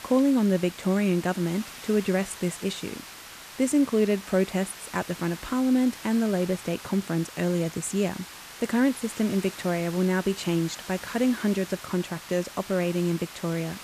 calling on the Victorian Government to address this issue. This included protests at the front of Parliament and the Labour State Conference earlier this year. The current system in Victoria will now be changed by cutting hundreds of contractors operating in Victoria,